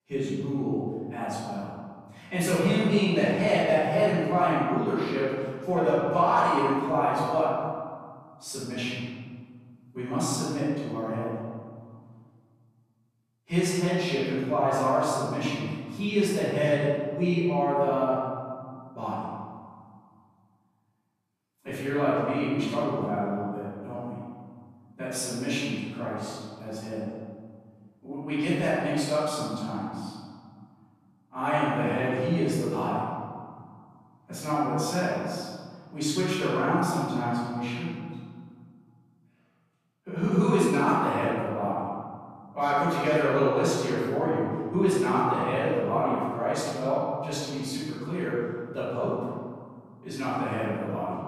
his rule as well. And so, him being the head, that head implying rulership, for the body, it implies what? Submission. We must submit to our head. His headship implies our submission. He is the head. We are the body. If you're like me, we struggle with that a little bit, don't we? That submission to Christ as head. We get that mixed up sometimes. I am the head, he is the body. That's not what it says. We switch it around sometimes when we shouldn't. Who, who is not the head of the body? Well, I put together a little list here for you. Who is not the head of the body of Christ? Well, just to be super clear, the Pope is not the head of the body.